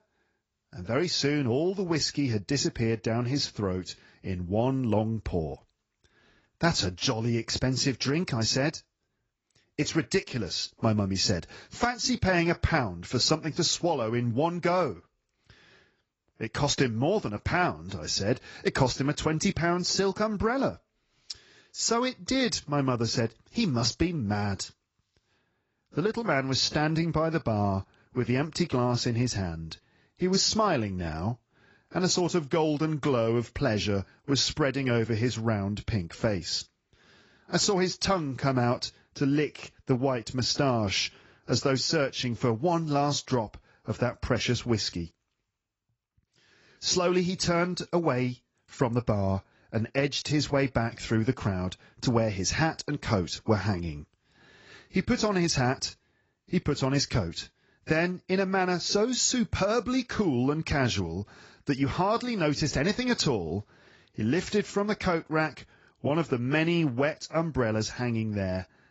and very soon all the whisky had disappeared down his throat in one long pour. That's a jolly expensive drink, I said. It's ridiculous, my mummy said. Fancy paying a pound for something to swallow in one go. It cost him more than a pound, I said. It cost him a twenty pound silk umbrella. So it did, my mother said. He must be mad. The little man was standing by the bar with the empty glass in his hand. He was smiling now, and a sort of golden glow of pleasure was spreading over his round pink face. I saw his tongue come out to lick the white moustache as though searching for one last drop of that precious whisky. Slowly he turned away from the bar and edged his way back through the crowd to where his hat and coat were hanging. He put on his hat, he put on his coat, then, in a manner so superbly cool and casual that you hardly noticed anything at all, he lifted from the coat rack. One of the many wet umbrellas hanging there,